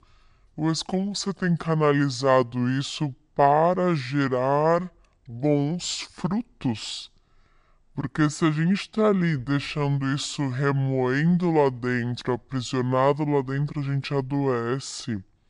Mas como você tem canalizado isso para gerar bons frutos, porque se a gente está ali deixando isso remoendo lá dentro, aprisionado lá dentro, a gente adoece.